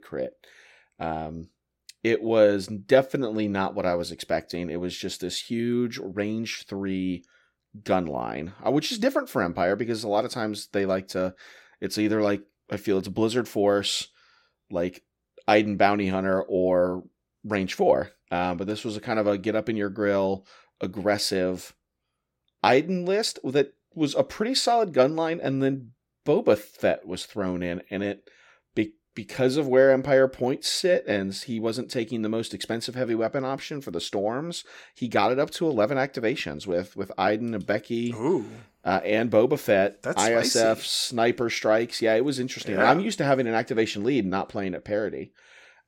crit. Um, it was definitely not what I was expecting. It was just this huge range three gun line, which is different for empire because a lot of times they like to, it's either like, I feel it's blizzard force, like Iden bounty hunter or range four. Um, uh, but this was a kind of a get up in your grill, aggressive Iden list. That was a pretty solid gun line. And then Boba Fett was thrown in and it, because of where empire points sit and he wasn't taking the most expensive heavy weapon option for the storms he got it up to 11 activations with with Aiden Becky uh, and Boba Fett That's ISF spicy. sniper strikes yeah it was interesting yeah. i'm used to having an activation lead and not playing at parity